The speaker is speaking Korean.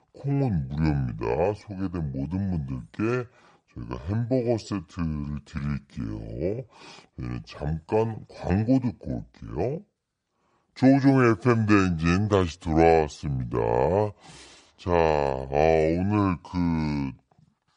콩은 무료입니다. 소개된 모든 분들께 저희가 햄버거 세트를 드릴게요. 저는 잠깐 광고 듣고 올게요 조종 FM대행진 다시 돌아왔습니다. 자, 아, 오늘 그,